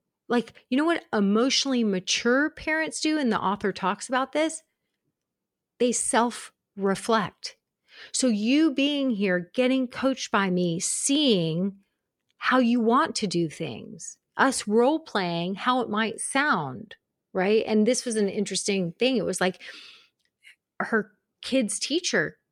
like you know what emotionally mature parents do and the author talks about this they self-reflect so, you being here, getting coached by me, seeing how you want to do things, us role playing how it might sound, right? And this was an interesting thing. It was like her kid's teacher,